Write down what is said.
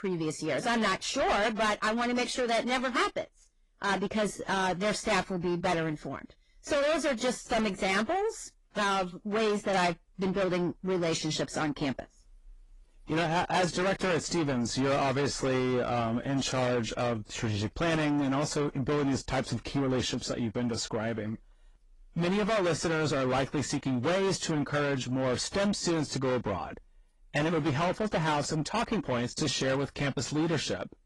years. I'm not sure, but I want to make sure that never happens uh, because uh, their staff will be better informed so those are just some examples of ways that i've been building relationships on campus you know as director at stevens you're obviously um, in charge of strategic planning and also in building these types of key relationships that you've been describing many of our listeners are likely seeking ways to encourage more stem students to go abroad and it would be helpful to have some talking points to share with campus leadership